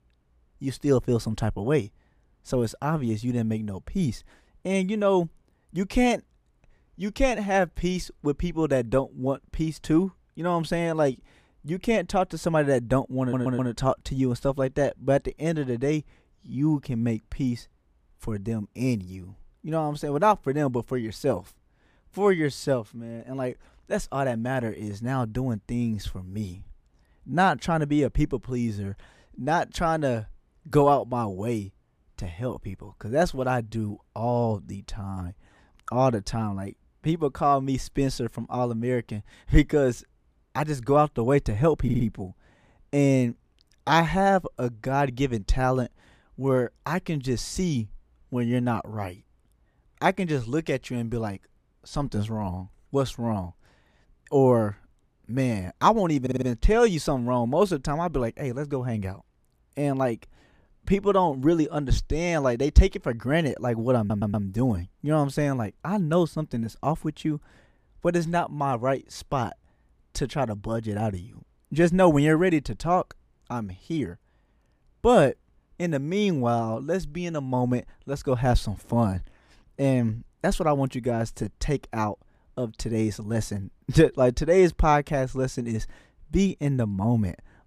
you still feel some type of way, so it's obvious you didn't make no peace, and you know you can't you can't have peace with people that don't want peace too you know what I'm saying like you can't talk to somebody that don't want to talk to you and stuff like that, but at the end of the day, you can make peace for them and you, you know what I'm saying, well, not for them, but for yourself, for yourself, man, and like that's all that matter is now doing things for me. Not trying to be a people pleaser, not trying to go out my way to help people cuz that's what I do all the time. All the time like people call me Spencer from All-American because I just go out the way to help people. And I have a God-given talent where I can just see when you're not right. I can just look at you and be like something's wrong. What's wrong? Or, man, I won't even tell you something wrong. Most of the time, I'll be like, hey, let's go hang out. And, like, people don't really understand. Like, they take it for granted, like, what I'm doing. You know what I'm saying? Like, I know something is off with you, but it's not my right spot to try to budget out of you. Just know when you're ready to talk, I'm here. But in the meanwhile, let's be in a moment. Let's go have some fun. And that's what I want you guys to take out. Of today's lesson. like today's podcast lesson is be in the moment.